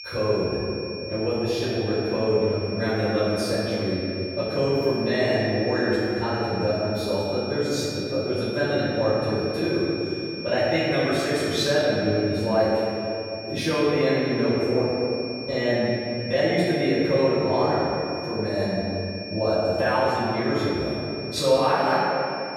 code and what the chivalric code, you know, around the 11th century, a code for men, warriors, how to conduct themselves. But there's uh, there's a feminine part to it too. But I think number six or seven, Boone, is like show the enemy no quarter. And that used to be a code of honor for men, what, a thousand years ago. So I I,